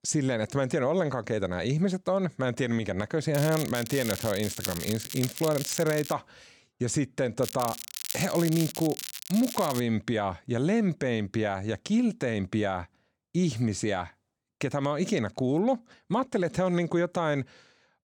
silleen, että mä en tiedä ollenkaan, keitä nämä ihmiset on. Mä en tiedä, minkä näköisiä he on. Mä en tiedä, että he on Instagram-influenssereita. Ja sitten tota, he oli niin mukavimpia ja lempeimpiä ja kilteimpiä ihmisiä, ketä mä oon ikinä kuullut. Mä ajattelin, että he on niin jotain